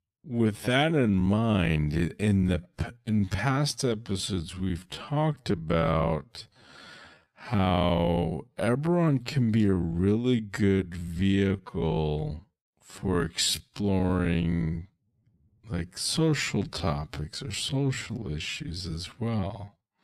with that in mind, in the in past episodes we've talked about how Eberron can be a really good vehicle for exploring like social topics or social issues as well.